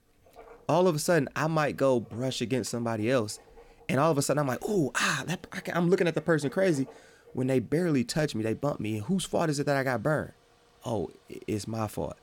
all of a sudden i might go brush against somebody else and all of a sudden i'm like oh ah that, I can, i'm looking at the person crazy when they barely touch me they bump me and whose fault is it that i got burned oh it's my fault